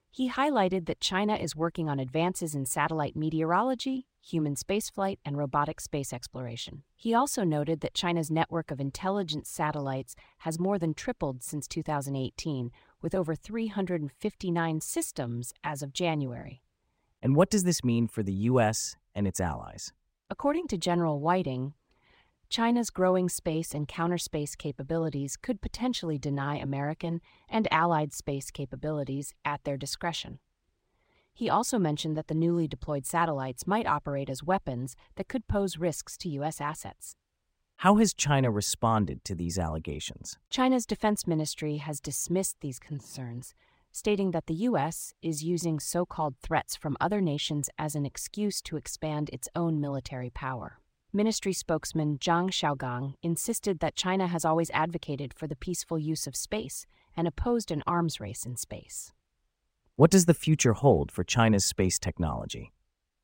He highlighted that China is working on advances in satellite meteorology, human spaceflight, and robotic space exploration. He also noted that China's network of intelligence satellites has more than tripled since 2018, with over 359 systems as of January. And what does this mean for the U.S. and its allies? According to General Whiting, China's growing space and counter space capabilities could potentially deny American and Allied space capabilities at their discretion. He also mentioned that the newly deployed satellites might operate as weapons that could pose risks to U.S. assets. How has China responded to these allegations? China's defense ministry has dismissed these concerns, stating that the U.S. is using so called threats from other nations as an excuse to expand its own military power. Ministry spokesman Zhang Xiaogang insisted that China has always advocated for the peaceful use of space and opposed an arms race in space. What does the future hold for China's space technology?